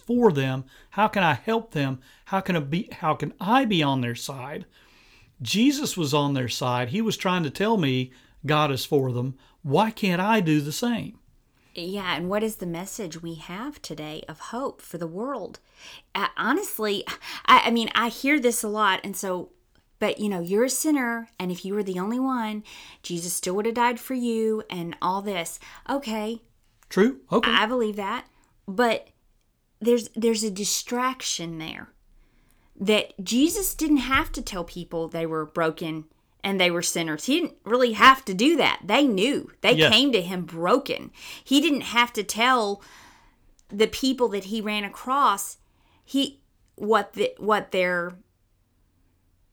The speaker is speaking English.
for them? How can I help them? How can I be how can I be on their side? Jesus was on their side. He was trying to tell me God is for them. Why can't I do the same? Yeah, and what is the message we have today of hope for the world? Uh, honestly, I, I mean, I hear this a lot and so but you know, you're a sinner and if you were the only one, Jesus still would have died for you and all this. Okay. True. Okay. I believe that. But there's there's a distraction there. That Jesus didn't have to tell people they were broken and they were sinners. He didn't really have to do that. They knew. They yes. came to him broken. He didn't have to tell the people that he ran across he what the, what their